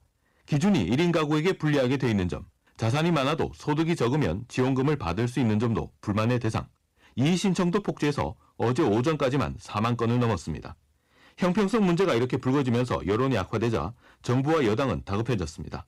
기준이 1인 가구에게 불리하게 되어 있는 점, 자산이 많아도 소득이 적으면 지원금을 받을 수 있는 점도 불만의 대상, 이의신청도 폭주해서 어제 오전까지만 4만 건을 넘었습니다. 형평성 문제가 이렇게 불거지면서 여론이 악화되자 정부와 여당은 다급해졌습니다.